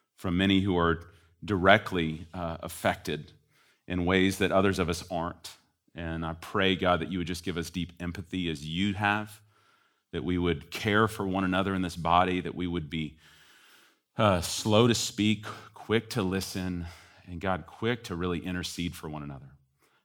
from many who are directly uh, affected in ways that others of us aren't. And I pray, God, that you would just give us deep empathy as you have, that we would care for one another in this body, that we would be uh, slow to speak quick to listen and God quick to really intercede for one another.